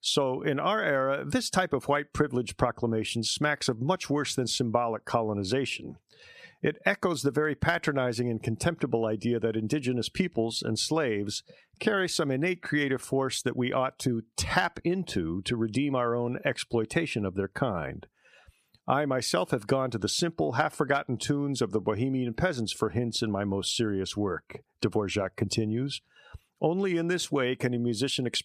So, in our era, this type of white privilege proclamation smacks of much worse than symbolic colonization. It echoes the very patronizing and contemptible idea that indigenous peoples and slaves. Carry some innate creative force that we ought to tap into to redeem our own exploitation of their kind. I myself have gone to the simple, half forgotten tunes of the Bohemian peasants for hints in my most serious work, Dvorak continues. Only in this way can a musician